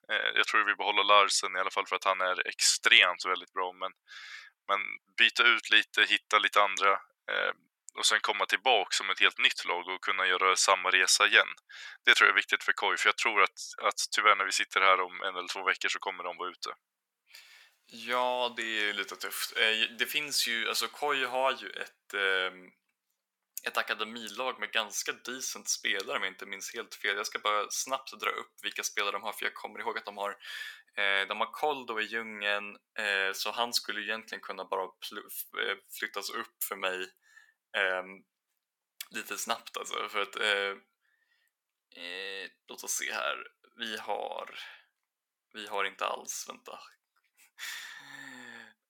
Eh, jag tror att vi behåller Larsen i alla fall för att han är extremt väldigt bra. Men, men byta ut lite, hitta lite andra eh, och sen komma tillbaka som ett helt nytt lag och kunna göra samma resa igen. Det tror jag är viktigt för Koi, för jag tror att, att tyvärr när vi sitter här om en eller två veckor så kommer de vara ute. Ja, det är lite tufft. Eh, det finns ju, alltså Koi har ju ett ehm ett akademilag med ganska decent spelare, om jag inte minns helt fel. Jag ska bara snabbt dra upp vilka spelare de har för jag kommer ihåg att de har, eh, har koll i djungeln eh, så han skulle egentligen kunna bara pl- flyttas upp för mig eh, lite snabbt, alltså, för att... Eh, eh, låt oss se här. Vi har... Vi har inte alls. Vänta. eh, eh, eh, eh.